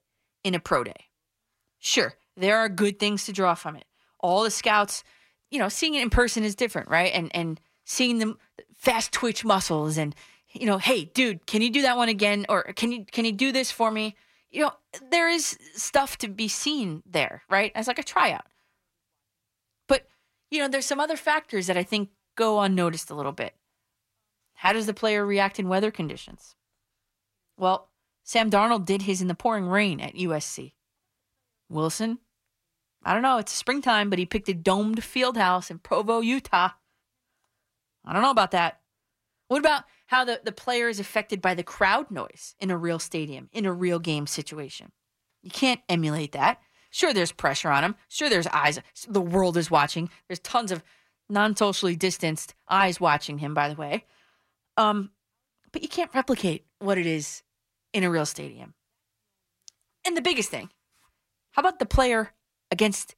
in a pro day? Sure, there are good things to draw from it. All the scouts, you know, seeing it in person is different, right? And, and, Seeing the fast twitch muscles and, you know, hey, dude, can you do that one again? Or can you can you do this for me? You know, there is stuff to be seen there, right? As like a tryout. But, you know, there's some other factors that I think go unnoticed a little bit. How does the player react in weather conditions? Well, Sam Darnold did his in the pouring rain at USC. Wilson? I don't know, it's springtime, but he picked a domed field house in Provo, Utah. I don't know about that. What about how the, the player is affected by the crowd noise in a real stadium, in a real game situation? You can't emulate that. Sure, there's pressure on him. Sure, there's eyes. The world is watching. There's tons of non socially distanced eyes watching him, by the way. Um, but you can't replicate what it is in a real stadium. And the biggest thing how about the player against